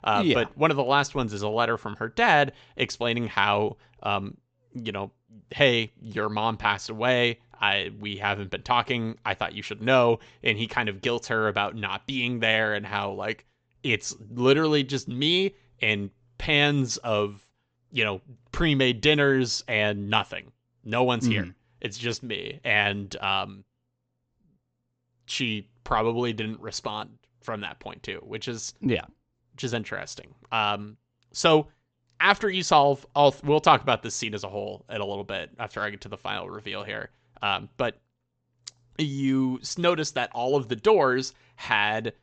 Uh, yeah. But one of the last ones is a letter from her dad explaining how. Um, you know, hey, your mom passed away. I, we haven't been talking. I thought you should know. And he kind of guilt her about not being there and how, like, it's literally just me and pans of, you know, pre made dinners and nothing. No one's mm. here. It's just me. And, um, she probably didn't respond from that point, too, which is, yeah, which is interesting. Um, so, after you solve, I'll, we'll talk about this scene as a whole in a little bit after I get to the final reveal here. Um, but you notice that all of the doors had